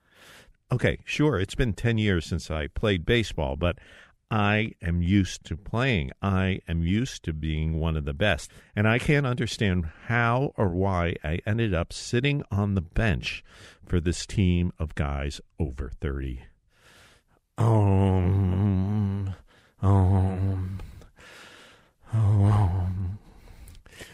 okay, sure, it's been 10 years since i played baseball, but i am used to playing, i am used to being one of the best, and i can't understand how or why i ended up sitting on the bench for this team of guys over 30. Um, um, um.